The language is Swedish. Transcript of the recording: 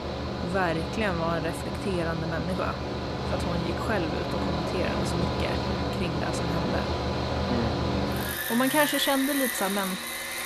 verkligen var en reflekterande människa. För att hon gick själv ut och kommenterade så mycket kring det som hände. Mm. Och man kanske kände lite så men